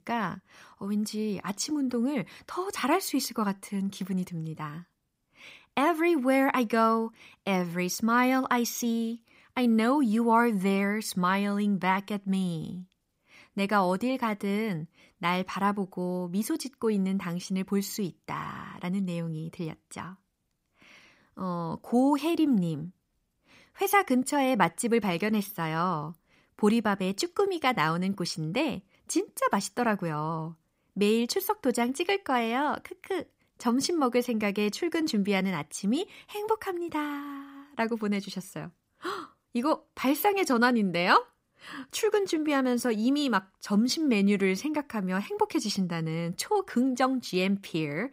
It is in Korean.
어왠지 아침 운동을 더 잘할 수 있을 것 같은 기분이 듭니다. Everywhere I go, every smile I see, I know you are there smiling back at me. 내가 어딜 가든 날 바라보고 미소 짓고 있는 당신을 볼수 있다. 라는 내용이 들렸죠. 어, 고혜림님, 회사 근처에 맛집을 발견했어요. 보리밥에 쭈꾸미가 나오는 곳인데, 진짜 맛있더라고요. 매일 출석 도장 찍을 거예요. 크크. 점심 먹을 생각에 출근 준비하는 아침이 행복합니다라고 보내주셨어요. 헉, 이거 발상의 전환인데요. 출근 준비하면서 이미 막 점심 메뉴를 생각하며 행복해지신다는 초 긍정 GMP